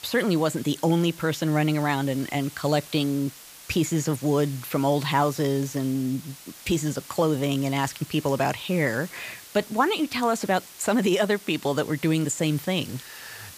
certainly wasn't the only person running around and, and collecting pieces of wood from old houses and pieces of clothing and asking people about hair. But why don't you tell us about some of the other people that were doing the same thing?